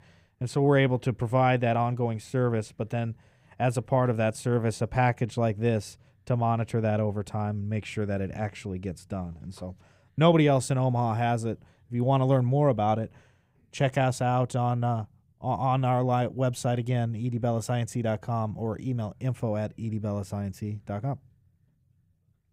and so we're able to provide that ongoing service but then as a part of that service a package like this to monitor that over time and make sure that it actually gets done and so nobody else in omaha has it if you want to learn more about it check us out on uh, on our li- website again com, or email info at So, so